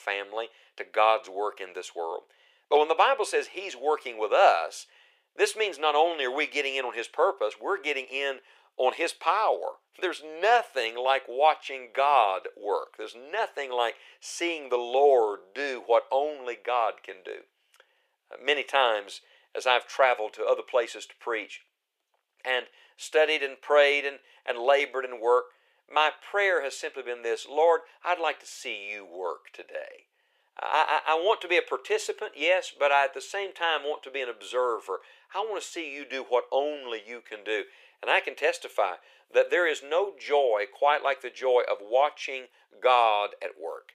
family to God's work in this world. But when the Bible says He's working with us, this means not only are we getting in on His purpose, we're getting in on His power. There's nothing like watching God work. There's nothing like seeing the Lord do what only God can do. Many times, as I've traveled to other places to preach and studied and prayed and, and labored and worked, my prayer has simply been this Lord, I'd like to see You work today. I, I want to be a participant yes but i at the same time want to be an observer i want to see you do what only you can do and i can testify that there is no joy quite like the joy of watching god at work